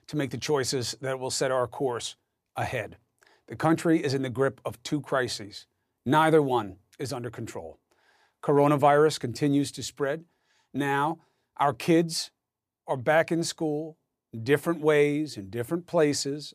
to make the choices that will set our course ahead. The country is in the grip of two crises. Neither one is under control. Coronavirus continues to spread. Now, our kids. Are back in school in different ways, in different places,